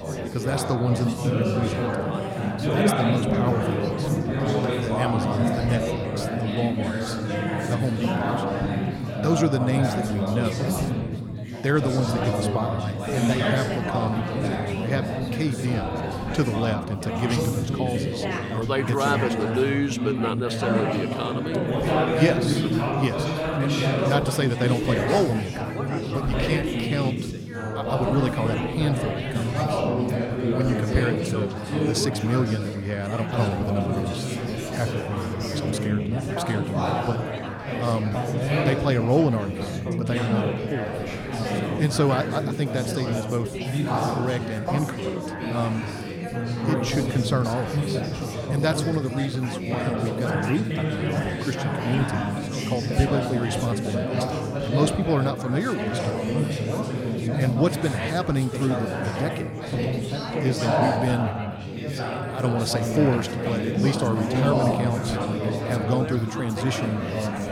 because that's the ones in, that are in the news all the time right That's the most powerful ones, the Amazons, the Netflix, the Walmarts, the Home Depots. those are the names that we know. They're the ones that get the spotlight, and they have become they have caved in to the left into giving to those causes. are they driving the news, but not necessarily the economy or yes, okay yes, and, and not to say that they don't play a role in the economy, mm-hmm. but yeah. you can't count. I would really call that a handful of companies, when you compare it to the six million that we had. I don't. I don't know what the number is after coronavirus. I'm scared to. Mm-hmm. I'm scared to know. But um, they play a role in our economy, but they are not our whole economy. Okay. And so I, I think that statement is both correct and incorrect. Um, it should concern all of us, and that's one of the reasons why we've got a movement now in the Christian community called biblically responsible investing. And most people are not familiar with this term. Right. right? And what's been happening through the, the decades is that we've been, I don't want to say forced, but at least our retirement accounts have gone through the transition of uh,